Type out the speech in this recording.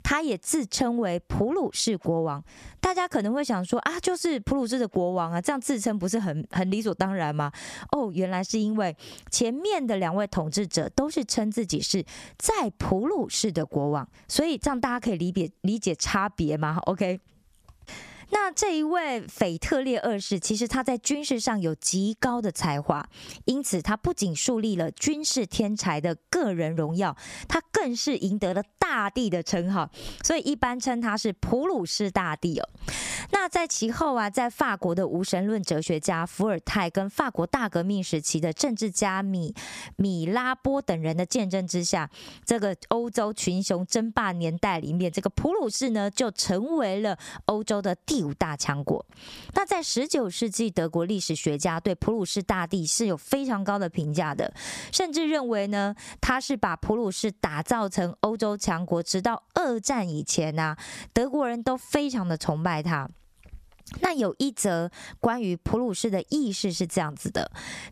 他也自称为普鲁士国王。大家可能会想说啊，就是普鲁士的国王啊，这样自称不是很很理所当然吗？哦，原来是因为前面的两位统治者都是称自己是在普鲁士的国王，所以这样大家可以理解理解差别吗 OK。那这一位腓特烈二世，其实他在军事上有极高的才华，因此他不仅树立了军事天才的个人荣耀，他更是赢得了大帝的称号，所以一般称他是普鲁士大帝哦。那在其后啊，在法国的无神论哲学家伏尔泰跟法国大革命时期的政治家米米拉波等人的见证之下，这个欧洲群雄争霸年代里面，这个普鲁士呢就成为了欧洲的第五大强国。那在十九世纪，德国历史学家对普鲁士大地是有非常高的评价的，甚至认为呢，他是把普鲁士打造成欧洲强国。直到二战以前啊，德国人都非常的崇拜他。那有一则关于普鲁士的轶事是这样子的